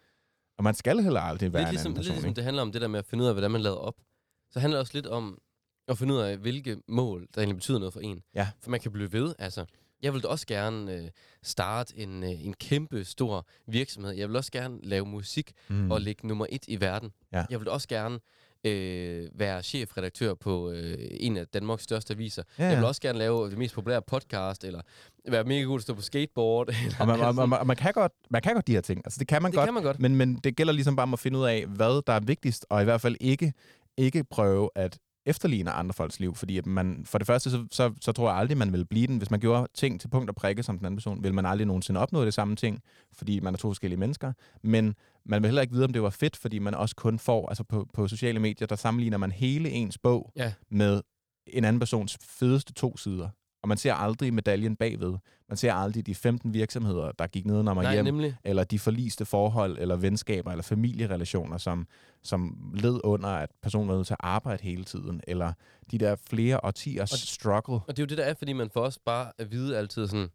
Er. Og man skal heller aldrig være ligesom, en anden det er ligesom, person. Det ligesom, ikke? det handler om det der med at finde ud af, hvordan man lader op. Så handler det også lidt om, og finde ud af, hvilke mål, der egentlig betyder noget for en. Ja. For man kan blive ved. Altså. Jeg vil også gerne øh, starte en, øh, en kæmpe stor virksomhed. Jeg vil også gerne lave musik mm. og ligge nummer et i verden. Ja. Jeg vil også gerne øh, være chefredaktør på øh, en af Danmarks største aviser. Ja, ja. Jeg vil også gerne lave det mest populære podcast, eller være mega god at stå på skateboard. Man kan godt de her ting. Altså, det kan man det godt. Kan man godt. Men, men det gælder ligesom bare om at finde ud af, hvad der er vigtigst, og i hvert fald ikke, ikke prøve at efterligner andre folks liv, fordi at man for det første, så, så, så tror jeg aldrig, man vil blive den. Hvis man gjorde ting til punkt og prikke, som den anden person, vil man aldrig nogensinde opnå det samme ting, fordi man er to forskellige mennesker. Men man vil heller ikke vide, om det var fedt, fordi man også kun får, altså på, på sociale medier, der sammenligner man hele ens bog ja. med en anden persons fedeste to sider. Og man ser aldrig medaljen bagved. Man ser aldrig de 15 virksomheder, der gik ned når man Nej, hjem, Eller de forliste forhold, eller venskaber, eller familierelationer, som, som led under, at personen var nødt til at arbejde hele tiden. Eller de der flere årtiers og det, struggle. Og det er jo det, der er, fordi man får også bare at vide altid sådan,